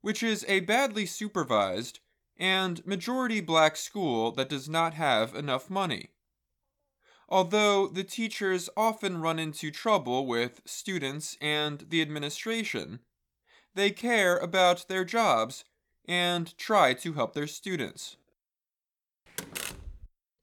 which is a badly supervised and majority black school that does not have enough money. Although the teachers often run into trouble with students and the administration, they care about their jobs and try to help their students.